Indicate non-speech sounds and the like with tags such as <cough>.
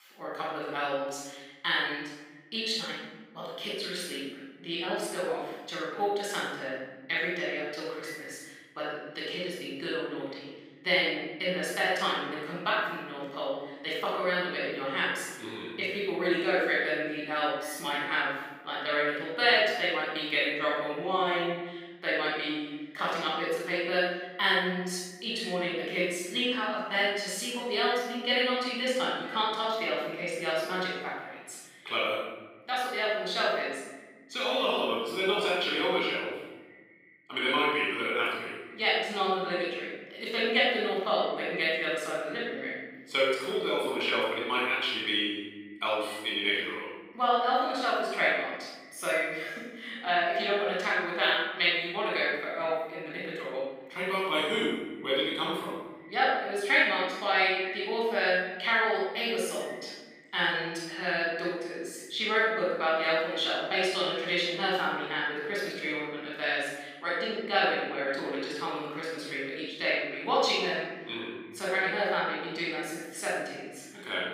or a couple of elves and each night, while the kids are asleep, the elves go off to report to Santa every day up till Christmas whether the kid has been good or naughty. Then in their spare time, when they've come back from the North Pole, they fuck around a bit in your house. Mm-hmm. If people really go for it, then the elves might have like their own little bed, they might be getting drunk on wine, they might be cutting up bits of paper, and each morning the kids leap out of bed to see what the elf's been getting up to this time. You can't touch the elf in case the elf's magic evaporates. Clever. That's what the elf on the shelf is. So, hold on, hold on. So, they're not actually on a shelf. I mean, they might be, but they don't have to be. Yeah, it's non obligatory. If they can get to the North Pole, they can get to the other side of the living room. So, it's called elf on the shelf, but it might actually be elf in your knicker drawer. Well, elf on the shelf is trademarked. So, <laughs> uh, if you don't want to tangle with that, maybe you want to go for elf in the knicker drawer. Trademarked by who? Where did it come from? Yeah, it was trademarked by the author Carol Abersold and her daughters she wrote a book about the elf on the shelf based on a tradition her family had with a christmas tree ornament of theirs where it didn't go anywhere at all it just hung on the christmas tree but each day it would be watching them mm-hmm. so apparently her family had been doing that since the 70s okay